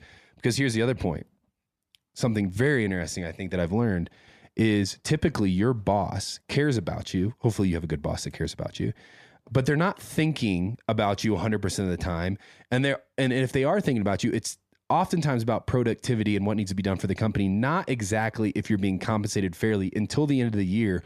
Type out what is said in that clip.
because here's the other point. Something very interesting I think that I've learned is typically your boss cares about you. Hopefully, you have a good boss that cares about you but they're not thinking about you 100% of the time and they're, and if they are thinking about you it's oftentimes about productivity and what needs to be done for the company not exactly if you're being compensated fairly until the end of the year